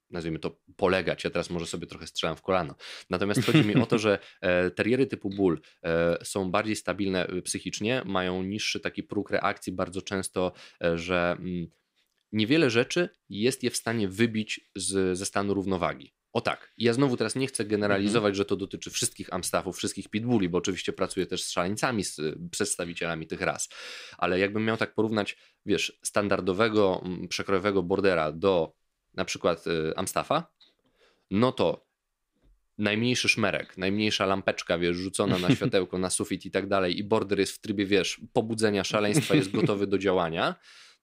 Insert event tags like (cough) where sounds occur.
nazwijmy to, polegać. Ja teraz może sobie trochę strzelam w kolano. Natomiast chodzi mi (laughs) o to, że teriery typu ból są bardziej stabilne psychicznie, mają niższy taki próg reakcji bardzo często, że niewiele rzeczy jest je w stanie wybić z, ze stanu równowagi. O tak. Ja znowu teraz nie chcę generalizować, mm-hmm. że to dotyczy wszystkich amstafów, wszystkich pitbulli, bo oczywiście pracuję też z szaleńcami, z przedstawicielami tych raz, Ale jakbym miał tak porównać, wiesz, standardowego przekrojowego bordera do, na przykład yy, amstafa, no to najmniejszy szmerek, najmniejsza lampeczka, wiesz, rzucona na światełko, na sufit (grym) i tak dalej, i border jest w trybie, wiesz, pobudzenia szaleństwa, (grym) jest gotowy (grym) do działania,